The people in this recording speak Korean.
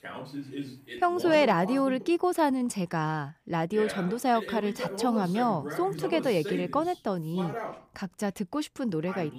평소에 라디오를 끼고 사는 제가 라디오 전도사 역할을 자청하며 송투게더 얘기를 꺼냈더니 각자 듣고 싶은 노래가